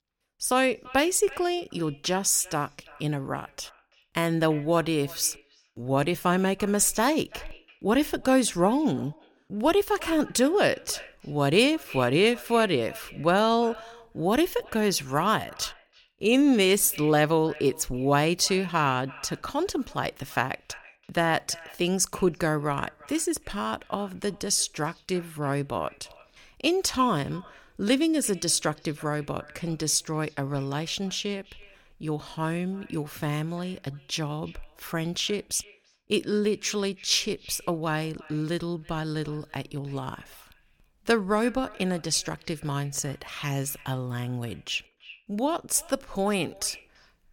So basically, you're just stuck in a rut. And the what ifs what if I make a mistake? What if it goes wrong? What if I can't do it? What if, what if, what if? Well, what if it goes right? In this level, it's way too hard to contemplate the fact that things could go right. This is part of the destructive robot. In time, living as a destructive robot can destroy a relationship, your home, your family, a job, friendships. It literally chips away little by little at your life. The robot in a destructive mindset has a language. What's the point?